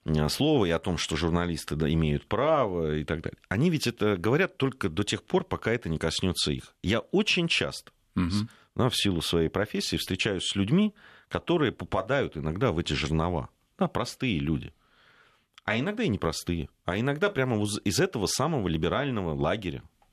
слова и о том что журналисты да, имеют право и так далее они ведь это говорят только до тех пор пока это не коснется их я очень часто угу. да, в силу своей профессии встречаюсь с людьми которые попадают иногда в эти жернова да, простые люди а иногда и непростые. А иногда прямо из этого самого либерального лагеря.